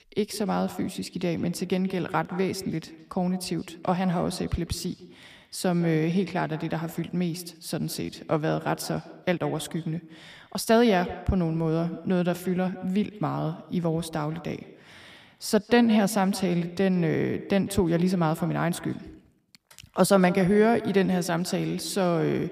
ikke så meget fysisk i dag, men til gengæld ret væsentligt kognitivt, og han har også epilepsi, som helt klart er det, der har fyldt mest, sådan set, og været ret så alt altoverskyggende, og stadig er på nogle måder noget, der fylder vildt meget i vores dagligdag. Så den her samtale, den, den tog jeg lige så meget for min egen skyld. Og som man kan høre i den her samtale, så